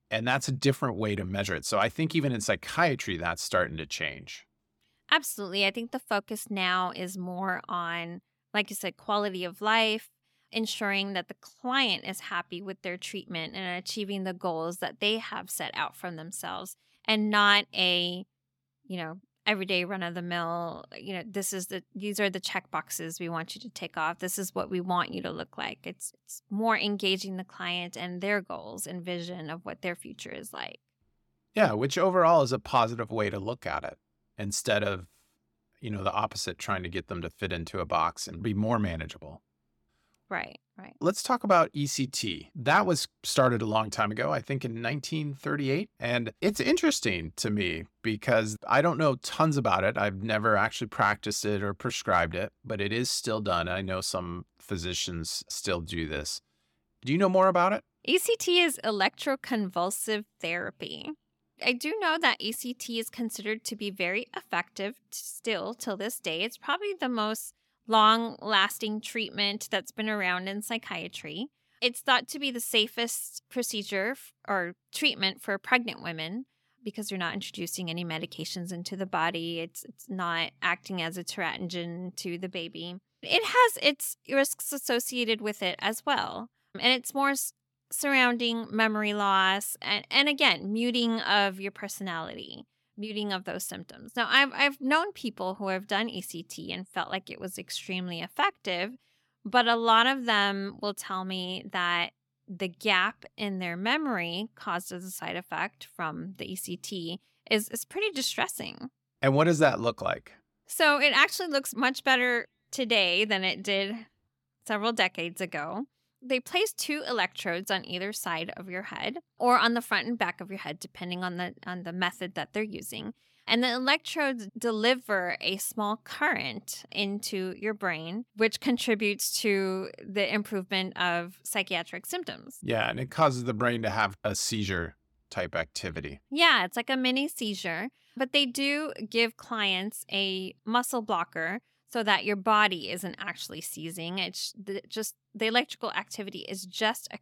And that's a different way to measure it. So I think even in psychiatry, that's starting to change absolutely i think the focus now is more on like you said quality of life ensuring that the client is happy with their treatment and achieving the goals that they have set out for themselves and not a you know everyday run of the mill you know this is the these are the check boxes we want you to tick off this is what we want you to look like it's, it's more engaging the client and their goals and vision of what their future is like yeah which overall is a positive way to look at it instead of you know the opposite trying to get them to fit into a box and be more manageable right right let's talk about ect that was started a long time ago i think in 1938 and it's interesting to me because i don't know tons about it i've never actually practiced it or prescribed it but it is still done i know some physicians still do this do you know more about it ect is electroconvulsive therapy I do know that ACT is considered to be very effective still till this day. It's probably the most long lasting treatment that's been around in psychiatry. It's thought to be the safest procedure or treatment for pregnant women because you're not introducing any medications into the body. It's, it's not acting as a teratogen to the baby. It has its risks associated with it as well. And it's more. Surrounding memory loss, and, and again, muting of your personality, muting of those symptoms. Now, I've, I've known people who have done ECT and felt like it was extremely effective, but a lot of them will tell me that the gap in their memory caused as a side effect from the ECT is, is pretty distressing. And what does that look like? So, it actually looks much better today than it did several decades ago. They place two electrodes on either side of your head or on the front and back of your head depending on the on the method that they're using. And the electrodes deliver a small current into your brain which contributes to the improvement of psychiatric symptoms. Yeah, and it causes the brain to have a seizure type activity. Yeah, it's like a mini seizure, but they do give clients a muscle blocker so that your body isn't actually seizing; it's just the electrical activity is just